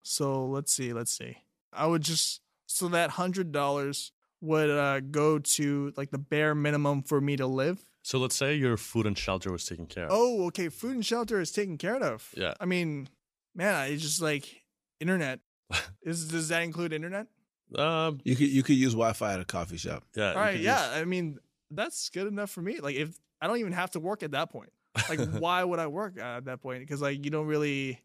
So let's see, let's see. I would just so that hundred dollars would uh, go to like the bare minimum for me to live. So let's say your food and shelter was taken care. of. Oh, okay, food and shelter is taken care of. Yeah. I mean, man, it's just like internet. is does that include internet? Um, you could you could use Wi-Fi at a coffee shop. Yeah. All right. Yeah. Use- I mean, that's good enough for me. Like, if I don't even have to work at that point. like, why would I work at that point? Because like, you don't really.